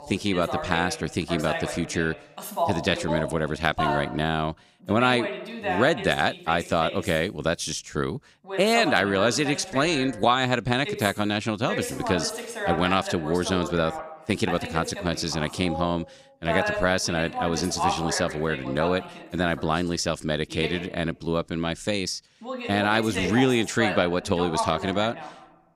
thinking about the past or thinking about the future to the detriment of whatever's happening right now and when I read that, I thought, okay, well, that's just true. And I realized it explained why I had a panic attack on national television because I went off to war zones without thinking about the consequences, and I came home and I got depressed, and I, I was insufficiently self-aware to know it, and then I blindly self-medicated, and it blew up in my face. And I was really intrigued by what Tolle was talking about.